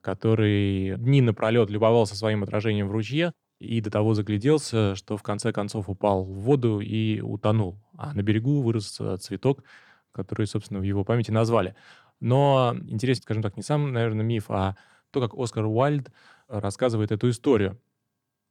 который дни напролет любовался своим отражением в ручье, и до того загляделся, что в конце концов упал в воду и утонул. А на берегу вырос цветок, который, собственно, в его памяти назвали. Но интересен, скажем так, не сам, наверное, миф, а то, как Оскар Уальд рассказывает эту историю.